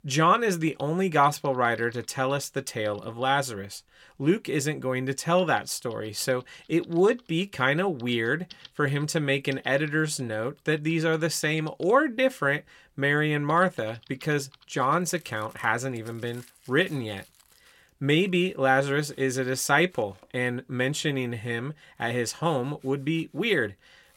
John is the only gospel writer to tell us the tale of Lazarus. Luke isn't going to tell that story, so it would be kind of weird for him to make an editor's note that these are the same or different Mary and Martha because John's account hasn't even been written yet. Maybe Lazarus is a disciple, and mentioning him at his home would be weird.